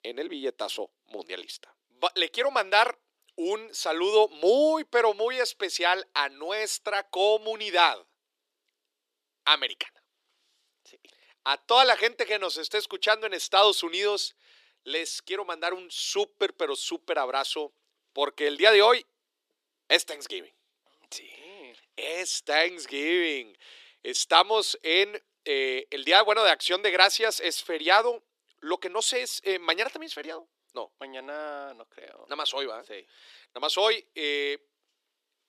en el billetazo mundialista. Le quiero mandar un saludo muy, pero muy especial a nuestra comunidad. Americana. Sí. A toda la gente que nos está escuchando en Estados Unidos les quiero mandar un súper pero súper abrazo porque el día de hoy es Thanksgiving. Sí. sí. Es Thanksgiving. Estamos en eh, el día bueno de Acción de Gracias es feriado. Lo que no sé es eh, mañana también es feriado. No, mañana no creo. Nada más hoy, va eh? Sí. Nada más hoy. Eh,